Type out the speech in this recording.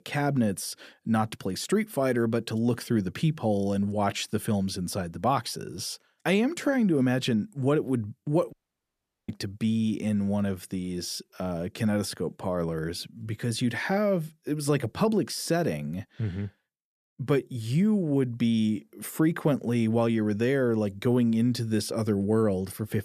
cabinets not to play Street Fighter, but to look through the peephole and watch the films inside the boxes. I am trying to imagine what it would what, like to be in one of these uh, kinetoscope parlors, because you'd have it was like a public setting. Mm-hmm. But you would be frequently while you were there, like going into this other world for